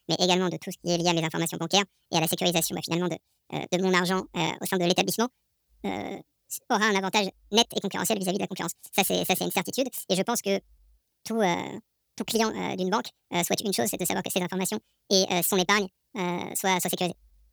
mais également de tout ce qui est lié à mes informations bancaires et à la sécurisation bah finalement de de mon argent euh, au sein de l'établissement euh, aura un avantage net et concurrentiel vis-à-vis de la concurrence. Ça, c'est, ça, c'est une certitude. Et je pense que tout, euh, tout client euh, d'une banque euh, souhaite une chose, c'est de savoir que ses informations et euh, son épargne euh, soient, soient sécurisées.